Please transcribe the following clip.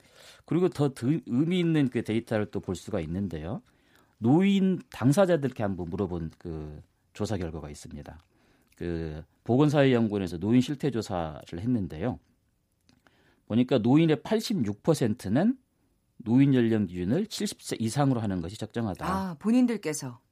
그리고 더, 더 의미 있는 그 데이터를 또볼 수가 있는데요. 노인 당사자들께 한번 물어본 그 조사 결과가 있습니다. 그 보건사회연구원에서 노인 실태 조사를 했는데요. 보니까 노인의 86%는 노인 연령 기준을 70세 이상으로 하는 것이 적정하다. 아 본인들께서